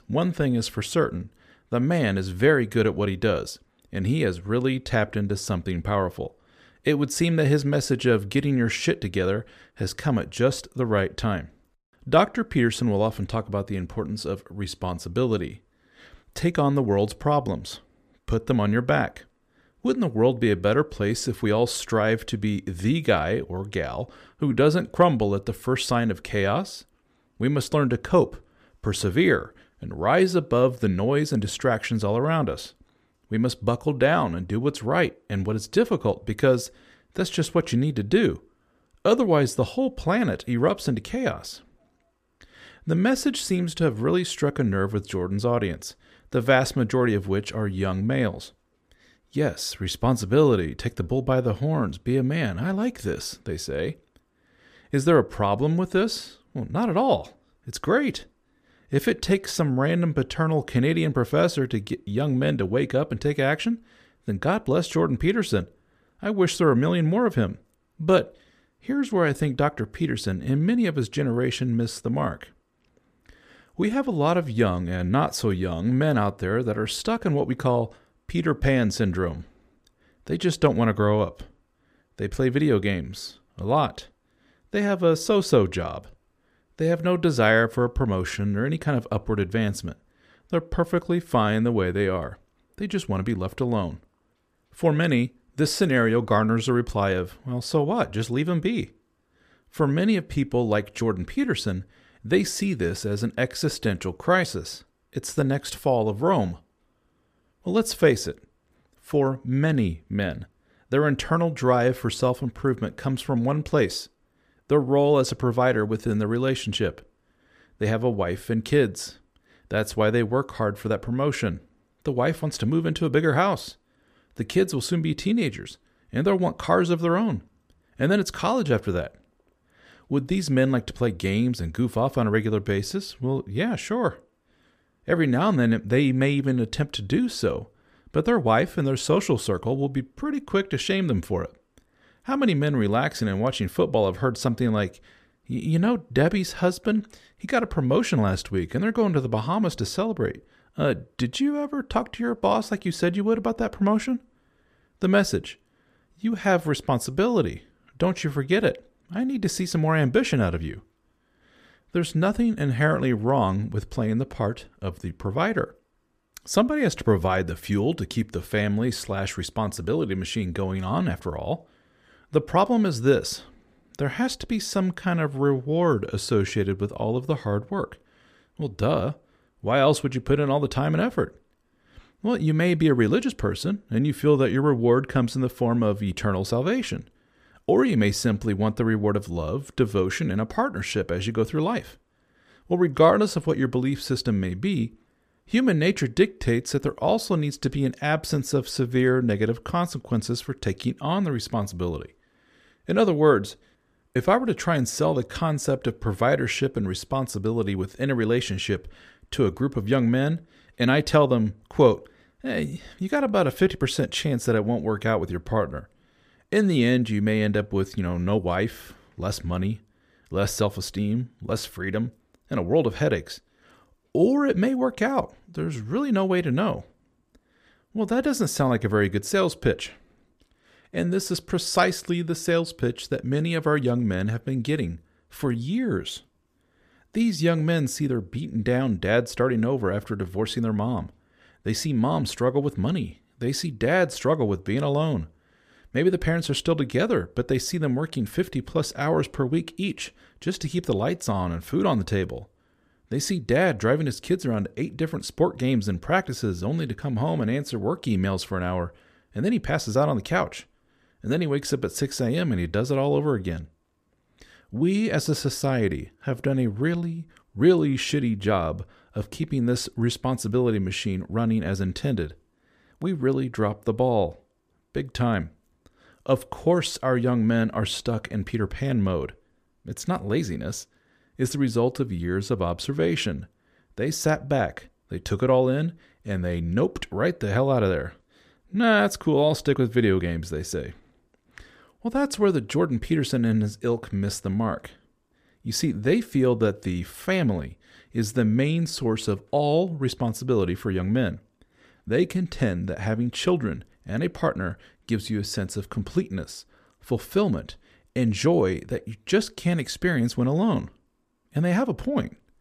one thing is for certain the man is very good at what he does, and he has really tapped into something powerful. It would seem that his message of getting your shit together has come at just the right time. Dr. Peterson will often talk about the importance of responsibility. Take on the world's problems. Put them on your back. Wouldn't the world be a better place if we all strive to be the guy or gal who doesn't crumble at the first sign of chaos? We must learn to cope, persevere, and rise above the noise and distractions all around us. We must buckle down and do what's right and what is difficult because that's just what you need to do. Otherwise, the whole planet erupts into chaos the message seems to have really struck a nerve with jordan's audience, the vast majority of which are young males. "yes, responsibility, take the bull by the horns, be a man, i like this," they say. is there a problem with this? Well, not at all. it's great. if it takes some random paternal canadian professor to get young men to wake up and take action, then god bless jordan peterson. i wish there were a million more of him. but here's where i think dr. peterson and many of his generation miss the mark. We have a lot of young and not so young men out there that are stuck in what we call Peter Pan syndrome. They just don't want to grow up. They play video games a lot. They have a so-so job. They have no desire for a promotion or any kind of upward advancement. They're perfectly fine the way they are. They just want to be left alone. For many, this scenario garners a reply of, "Well, so what? Just leave them be." For many of people like Jordan Peterson, they see this as an existential crisis. It's the next fall of Rome. Well, let's face it for many men, their internal drive for self improvement comes from one place their role as a provider within the relationship. They have a wife and kids. That's why they work hard for that promotion. The wife wants to move into a bigger house. The kids will soon be teenagers, and they'll want cars of their own. And then it's college after that would these men like to play games and goof off on a regular basis well yeah sure every now and then they may even attempt to do so but their wife and their social circle will be pretty quick to shame them for it. how many men relaxing and watching football have heard something like you know debbie's husband he got a promotion last week and they're going to the bahamas to celebrate uh did you ever talk to your boss like you said you would about that promotion the message you have responsibility don't you forget it. I need to see some more ambition out of you. There's nothing inherently wrong with playing the part of the provider. Somebody has to provide the fuel to keep the family/slash responsibility machine going on, after all. The problem is this: there has to be some kind of reward associated with all of the hard work. Well, duh. Why else would you put in all the time and effort? Well, you may be a religious person, and you feel that your reward comes in the form of eternal salvation or you may simply want the reward of love devotion and a partnership as you go through life well regardless of what your belief system may be human nature dictates that there also needs to be an absence of severe negative consequences for taking on the responsibility. in other words if i were to try and sell the concept of providership and responsibility within a relationship to a group of young men and i tell them quote hey you got about a fifty percent chance that it won't work out with your partner. In the end you may end up with, you know, no wife, less money, less self-esteem, less freedom, and a world of headaches, or it may work out. There's really no way to know. Well, that doesn't sound like a very good sales pitch. And this is precisely the sales pitch that many of our young men have been getting for years. These young men see their beaten down dad starting over after divorcing their mom. They see mom struggle with money. They see dad struggle with being alone. Maybe the parents are still together, but they see them working 50 plus hours per week each just to keep the lights on and food on the table. They see dad driving his kids around to eight different sport games and practices only to come home and answer work emails for an hour, and then he passes out on the couch. And then he wakes up at 6 a.m. and he does it all over again. We as a society have done a really, really shitty job of keeping this responsibility machine running as intended. We really dropped the ball. Big time of course our young men are stuck in peter pan mode it's not laziness it's the result of years of observation they sat back they took it all in and they noped right the hell out of there nah that's cool i'll stick with video games they say well that's where the jordan peterson and his ilk miss the mark you see they feel that the family is the main source of all responsibility for young men they contend that having children and a partner gives you a sense of completeness, fulfillment, and joy that you just can't experience when alone. and they have a point.